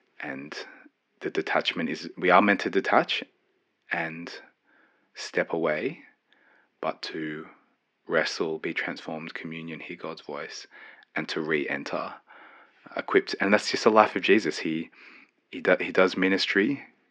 and the detachment is we are meant to detach and Step away, but to wrestle, be transformed, communion, hear God's voice, and to re-enter, equipped, and that's just the life of Jesus. He he, do, he does ministry,